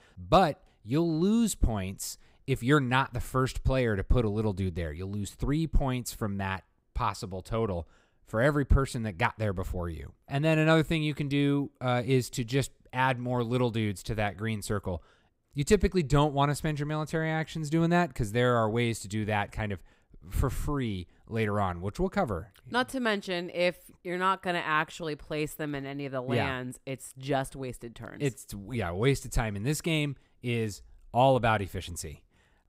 But you'll lose points if you're not the first player to put a little dude there. You'll lose three points from that possible total for every person that got there before you. And then another thing you can do uh, is to just add more little dudes to that green circle. You typically don't want to spend your military actions doing that because there are ways to do that kind of for free later on, which we'll cover. Not yeah. to mention, if you're not going to actually place them in any of the lands, yeah. it's just wasted turns. It's yeah, wasted time. In this game, is all about efficiency.